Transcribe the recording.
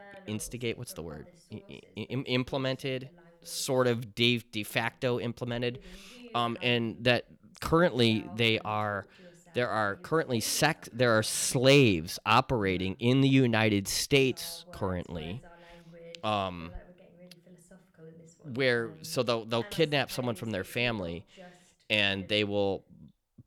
instigate. What's the word? Im- implemented, sort of de, de facto implemented, um, and that currently they are there are currently sec there are slaves operating in the United States currently, um, where so they'll they'll kidnap someone from their family, and they will